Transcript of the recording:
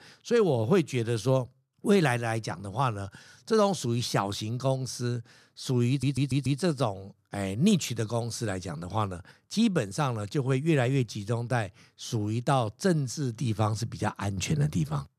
，所以我会觉得说，未来来讲的话呢，这种属于小型公司，属于这种哎、欸、niche 的公司来讲的话呢，基本上呢就会越来越集中在属于到政治地方是比较安全的地方